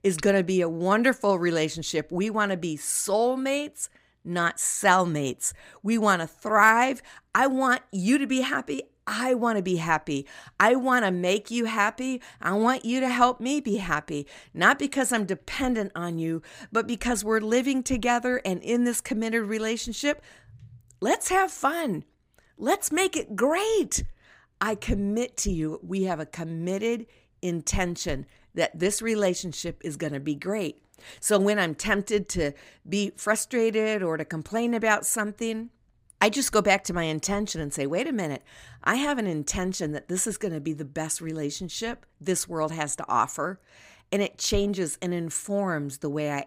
is gonna be a wonderful relationship. We wanna be soulmates, not cellmates. We wanna thrive. I want you to be happy. I want to be happy. I want to make you happy. I want you to help me be happy, not because I'm dependent on you, but because we're living together and in this committed relationship. Let's have fun. Let's make it great. I commit to you. We have a committed intention that this relationship is going to be great. So when I'm tempted to be frustrated or to complain about something, I just go back to my intention and say, wait a minute, I have an intention that this is going to be the best relationship this world has to offer. And it changes and informs the way I